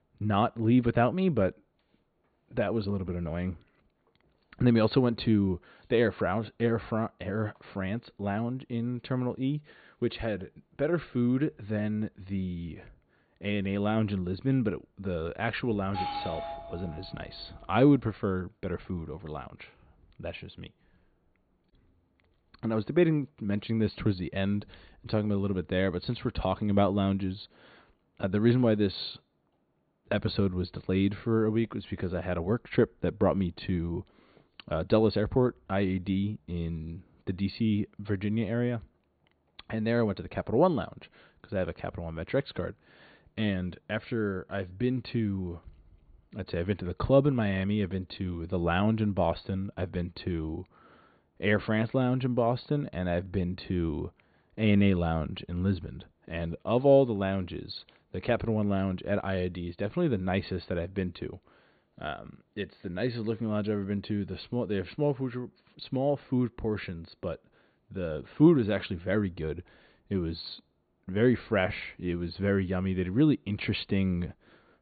not leave without me, but. That was a little bit annoying, and then we also went to the Air France Air France, Air France lounge in Terminal E, which had better food than the A A lounge in Lisbon, but it, the actual lounge itself wasn't as nice. I would prefer better food over lounge. That's just me. And I was debating mentioning this towards the end and talking about a little bit there, but since we're talking about lounges, uh, the reason why this episode was delayed for a week was because i had a work trip that brought me to uh, dallas airport iad in the d.c virginia area and there i went to the capital one lounge because i have a capital one metrox card and after i've been to i'd say i've been to the club in miami i've been to the lounge in boston i've been to air france lounge in boston and i've been to a&a lounge in lisbon and of all the lounges the Capital One Lounge at IID is definitely the nicest that I've been to. Um, it's the nicest looking lounge I've ever been to. The small they have small food, small food portions, but the food was actually very good. It was very fresh. It was very yummy. They had really interesting